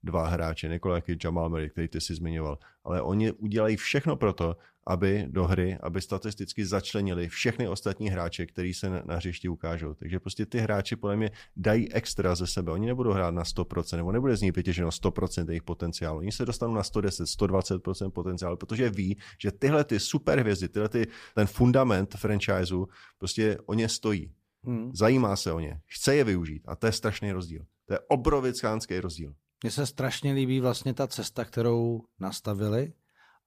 dva hráče, Nikola, jaký Jamal Murray, který ty si zmiňoval, ale oni udělají všechno proto, aby do hry, aby statisticky začlenili všechny ostatní hráče, který se na, na, hřišti ukážou. Takže prostě ty hráči podle mě dají extra ze sebe. Oni nebudou hrát na 100%, nebo nebude z ní vytěženo 100% jejich potenciálu. Oni se dostanou na 110-120% potenciálu, protože ví, že tyhle ty super hvězdy, tyhle ty, ten fundament franchiseu, prostě o ně stojí. Mm. Zajímá se o ně, chce je využít a to je strašný rozdíl. To je obrovickánský rozdíl. Mně se strašně líbí vlastně ta cesta, kterou nastavili